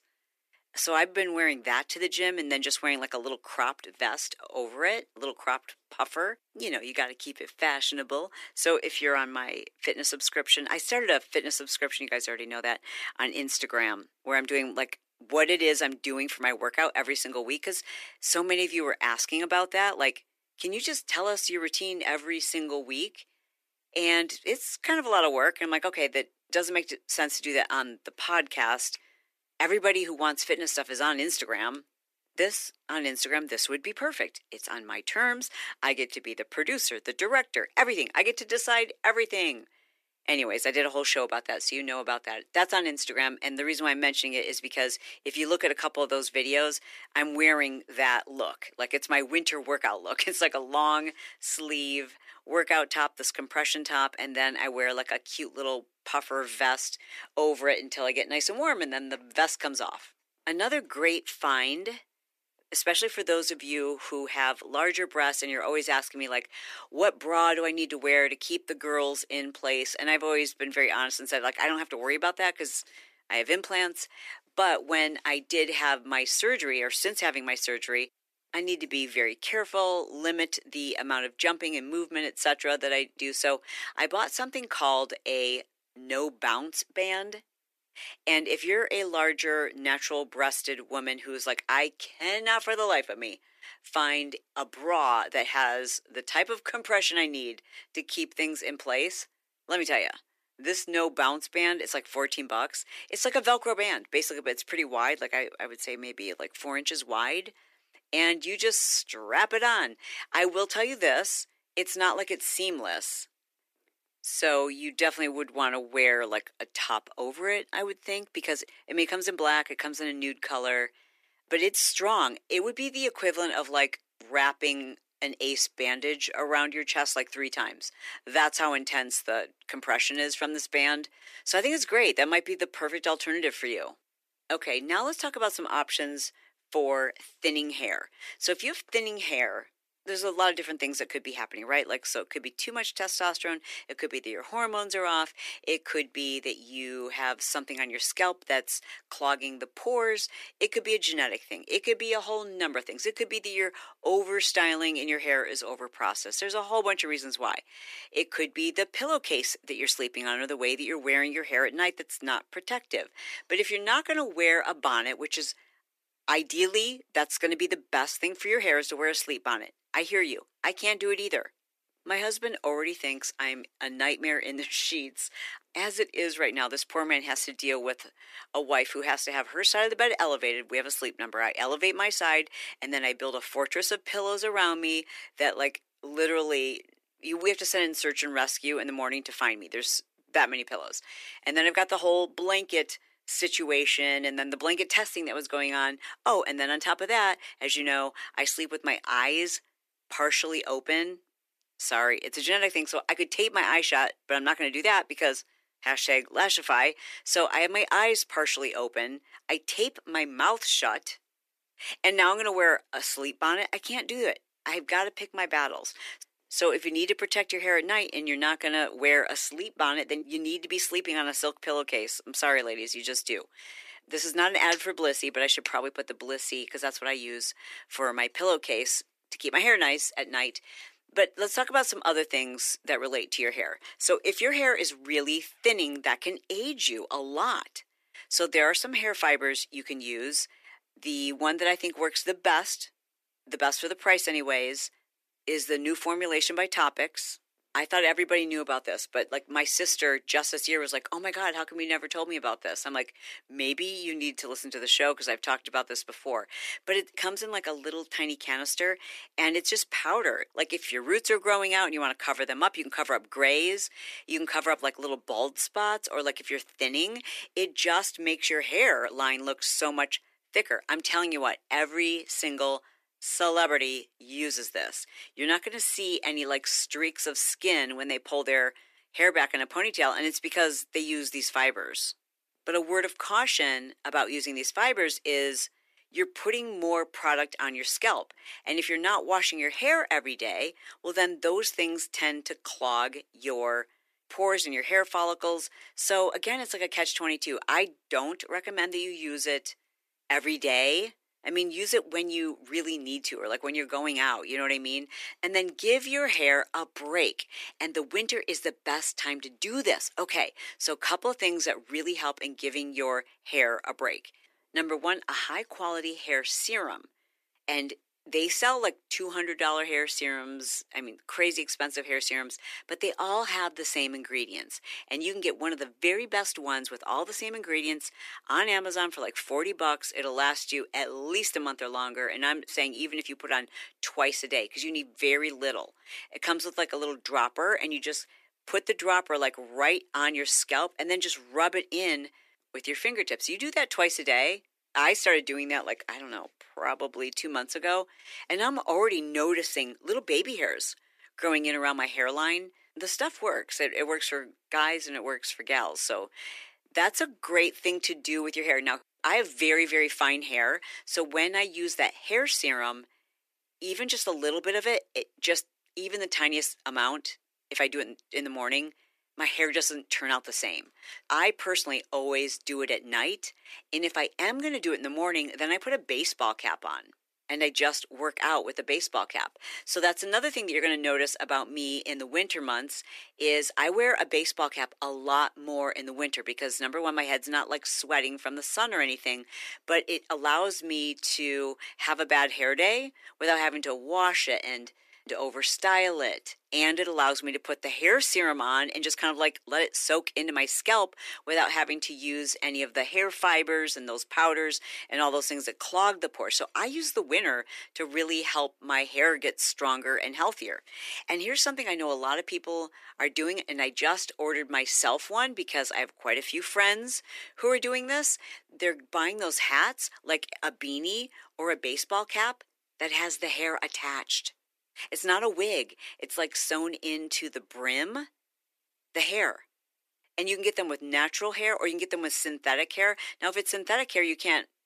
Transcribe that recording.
So I've been wearing that to the gym and then just wearing like a little cropped vest over it, a little cropped puffer. You know, you got to keep it fashionable. So if you're on my fitness subscription, I started a fitness subscription, you guys already know that, on Instagram where I'm doing like, what it is I'm doing for my workout every single week. Cause so many of you were asking about that. Like, can you just tell us your routine every single week? And it's kind of a lot of work. And I'm like, okay, that doesn't make sense to do that on the podcast. Everybody who wants fitness stuff is on Instagram. This on Instagram, this would be perfect. It's on my terms. I get to be the producer, the director, everything. I get to decide everything. Anyways, I did a whole show about that. So you know about that. That's on Instagram. And the reason why I'm mentioning it is because if you look at a couple of those videos, I'm wearing that look. Like it's my winter workout look. It's like a long sleeve workout top, this compression top. And then I wear like a cute little puffer vest over it until I get nice and warm. And then the vest comes off. Another great find. Especially for those of you who have larger breasts, and you're always asking me, like, what bra do I need to wear to keep the girls in place? And I've always been very honest and said, like, I don't have to worry about that because I have implants. But when I did have my surgery, or since having my surgery, I need to be very careful, limit the amount of jumping and movement, et cetera, that I do. So I bought something called a no bounce band. And if you're a larger, natural breasted woman who's like, I cannot for the life of me find a bra that has the type of compression I need to keep things in place, let me tell you, this no bounce band, it's like 14 bucks. It's like a Velcro band, basically, but it's pretty wide, like I I would say maybe like four inches wide. And you just strap it on. I will tell you this, it's not like it's seamless. So, you definitely would want to wear like a top over it, I would think, because it comes in black, it comes in a nude color, but it's strong. It would be the equivalent of like wrapping an ace bandage around your chest like three times. That's how intense the compression is from this band. So, I think it's great. That might be the perfect alternative for you. Okay, now let's talk about some options for thinning hair. So, if you have thinning hair, there's a lot of different things that could be happening right like so it could be too much testosterone it could be that your hormones are off it could be that you have something on your scalp that's clogging the pores it could be a genetic thing it could be a whole number of things it could be that you're over styling and your hair is over processed there's a whole bunch of reasons why it could be the pillowcase that you're sleeping on or the way that you're wearing your hair at night that's not protective but if you're not going to wear a bonnet which is ideally that's going to be the best thing for your hair is to wear a sleep bonnet I hear you. I can't do it either. My husband already thinks I'm a nightmare in the sheets as it is right now. This poor man has to deal with a wife who has to have her side of the bed elevated. We have a sleep number. I elevate my side and then I build a fortress of pillows around me that like literally you we have to send in search and rescue in the morning to find me. There's that many pillows. And then I've got the whole blanket situation and then the blanket testing that was going on. Oh, and then on top of that, as you know, I sleep with my eyes Partially open. Sorry, it's a genetic thing. So I could tape my eye shut, but I'm not going to do that because hashtag lashify. So I have my eyes partially open. I tape my mouth shut, and now I'm going to wear a sleep bonnet. I can't do it. I've got to pick my battles. So if you need to protect your hair at night and you're not going to wear a sleep bonnet, then you need to be sleeping on a silk pillowcase. I'm sorry, ladies. You just do. This is not an ad for Blissy, but I should probably put the Blissy because that's what I use for my pillowcase. To keep my hair nice at night. But let's talk about some other things that relate to your hair. So, if your hair is really thinning, that can age you a lot. So, there are some hair fibers you can use. The one that I think works the best, the best for the price, anyways, is the new formulation by Topics i thought everybody knew about this but like my sister just this year was like oh my god how come you never told me about this i'm like maybe you need to listen to the show because i've talked about this before but it comes in like a little tiny canister and it's just powder like if your roots are growing out and you want to cover them up you can cover up grays you can cover up like little bald spots or like if you're thinning it just makes your hair line look so much thicker i'm telling you what every single Celebrity uses this. You're not going to see any like streaks of skin when they pull their hair back in a ponytail, and it's because they use these fibers. But a word of caution about using these fibers is you're putting more product on your scalp. And if you're not washing your hair every day, well, then those things tend to clog your pores and your hair follicles. So again, it's like a catch-22. I don't recommend that you use it every day. I mean use it when you really need to or like when you're going out, you know what I mean? And then give your hair a break. And the winter is the best time to do this. Okay. So a couple of things that really help in giving your hair a break. Number 1, a high-quality hair serum. And they sell like $200 hair serums, I mean crazy expensive hair serums, but they all have the same ingredients. And you can get one of the very best ones with all the same ingredients on Amazon for like 40 bucks. It'll last you at least a month or longer, and I'm saying even if you put on twice a day because you need very little. It comes with like a little dropper and you just put the dropper like right on your scalp and then just rub it in with your fingertips. You do that twice a day, I started doing that like, I don't know, probably two months ago. And I'm already noticing little baby hairs growing in around my hairline. The stuff works. It, it works for guys and it works for gals. So that's a great thing to do with your hair. Now, I have very, very fine hair. So when I use that hair serum, even just a little bit of it, it just even the tiniest amount, if I do it in the morning, my hair doesn't turn out the same i personally always do it at night and if i am going to do it in the morning then i put a baseball cap on and i just work out with a baseball cap so that's another thing that you're going to notice about me in the winter months is i wear a baseball cap a lot more in the winter because number one my head's not like sweating from the sun or anything but it allows me to have a bad hair day without having to wash it and to overstyle it. And it allows me to put the hair serum on and just kind of like let it soak into my scalp without having to use any of the hair fibers and those powders and all those things that clog the pores. So I use the winner to really help my hair get stronger and healthier. And here's something I know a lot of people are doing, and I just ordered myself one because I have quite a few friends who are doing this. They're buying those hats like a beanie or a baseball cap that has the hair attached. It's not a wig. It's like sewn into the brim, the hair. And you can get them with natural hair or you can get them with synthetic hair. Now, if it's synthetic hair, you can't